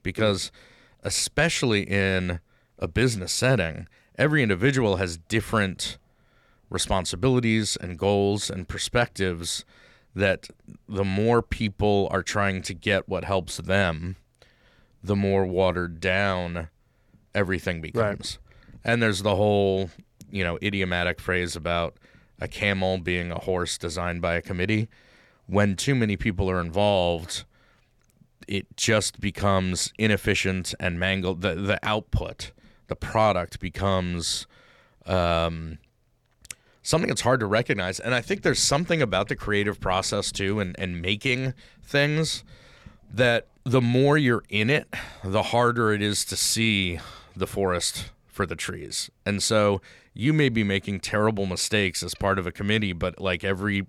because especially in a business setting, every individual has different responsibilities and goals and perspectives that the more people are trying to get what helps them, the more watered down everything becomes right. and there's the whole you know idiomatic phrase about, a camel being a horse designed by a committee, when too many people are involved, it just becomes inefficient and mangled. The, the output, the product becomes um, something that's hard to recognize. And I think there's something about the creative process too and, and making things that the more you're in it, the harder it is to see the forest for the trees. And so. You may be making terrible mistakes as part of a committee, but like every